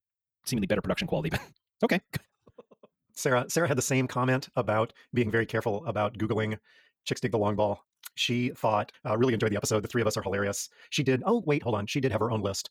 seemingly better production quality, but okay. Sarah, Sarah had the same comment about being very careful about Googling chicks, dig the long ball. She thought, uh, really enjoyed the episode. The three of us are hilarious. She did. Oh, wait, hold on. She did have her own list